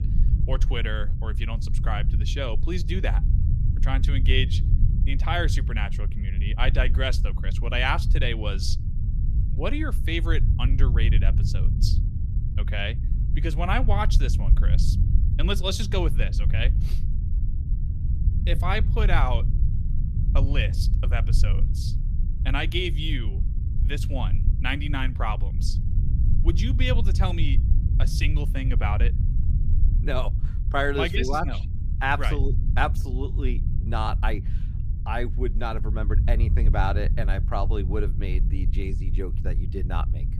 or twitter or if you don't subscribe to the show please do that we're trying to engage the entire supernatural community i digress though chris what i asked today was what are your favorite underrated episodes okay because when i watch this one chris and let's let's just go with this okay if i put out a list of episodes and i gave you this one 99 problems would you be able to tell me a single thing about it? No, prior to watch, no. absolutely, right. absolutely not. I, I would not have remembered anything about it, and I probably would have made the Jay Z joke that you did not make.